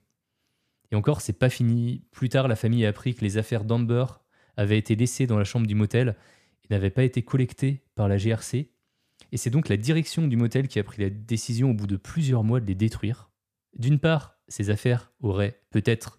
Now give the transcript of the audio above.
Et encore, c'est pas fini. Plus tard, la famille a appris que les affaires d'Amber avaient été laissées dans la chambre du motel et n'avaient pas été collectées par la GRC. Et c'est donc la direction du motel qui a pris la décision, au bout de plusieurs mois, de les détruire. D'une part, ces affaires auraient peut-être